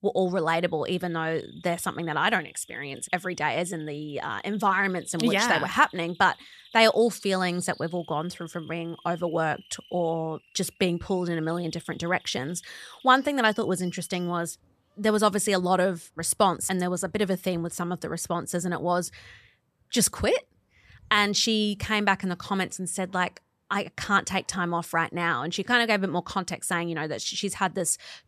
were all relatable, even though they're something that I don't experience every day, as in the uh, environments in which yeah. they were happening. But they are all feelings that we've all gone through from being overworked or just being pulled in a million different directions. One thing that I thought was interesting was there was obviously a lot of response, and there was a bit of a theme with some of the responses, and it was just quit. And she came back in the comments and said, like, I can't take time off right now. And she kind of gave it more context, saying, you know, that she's had this